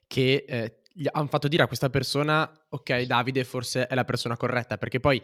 che eh, gli hanno fatto dire a questa persona ok Davide forse è la persona corretta perché poi